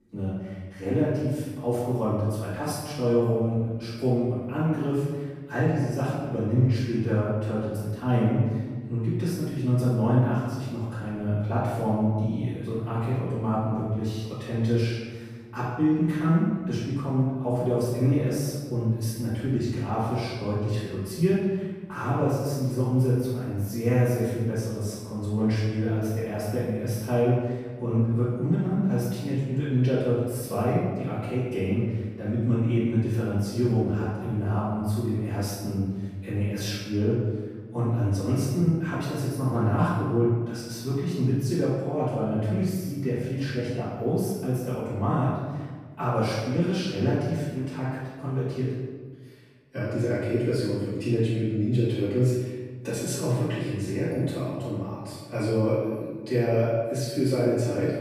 eine relativ aufgeräumte Zwei-Tastensteuerung mit Sprung und Angriff. All diese Sachen übernimmt später Turtles in Time. Nun gibt es natürlich 1989 noch keine Plattform, die so einen Arcade Automaten wirklich authentisch Abbilden kann. Das Spiel kommt auch wieder aufs NES und ist natürlich grafisch deutlich reduziert, aber es ist in dieser Umsetzung ein sehr, sehr viel besseres Konsolenspiel als der erste NES-Teil und wird umbenannt, heißt Teenage Mutant Ninja Turtles 2, die Arcade Game, damit man eben eine Differenzierung hat im Namen zu dem ersten NES-Spiel. Und ansonsten habe ich das jetzt noch mal nachgeholt. Das ist wirklich ein witziger Port, weil natürlich sieht der viel schlechter aus als der Automat, aber spielerisch relativ intakt konvertiert. Ja, diese Arcade-Version von Teenage Mutant Ninja Turtles, das ist auch wirklich ein sehr guter Automat. Also der ist für seine Zeit